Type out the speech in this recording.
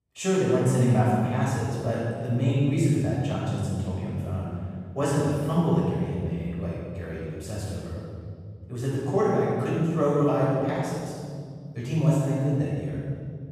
Sure, they weren't sending him out for passes, but the main reason for that, John Jetson told me on the phone, wasn't the fumble that Gary had made, like Gary obsessed over. It was that the quarterback couldn't throw reliable passes. Their team wasn't that good that year.